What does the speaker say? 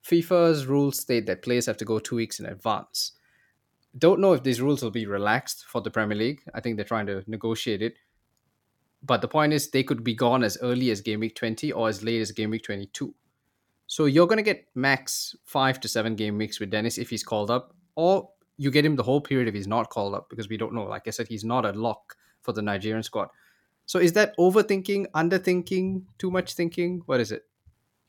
FIFA's rules state that players have to go two weeks in advance. Don't know if these rules will be relaxed for the Premier League. I think they're trying to negotiate it, but the point is they could be gone as early as game week twenty or as late as game week twenty-two. So you're gonna get max five to seven game mix with Dennis if he's called up, or you get him the whole period if he's not called up because we don't know. Like I said, he's not a lock for the Nigerian squad. So is that overthinking, underthinking, too much thinking? What is it?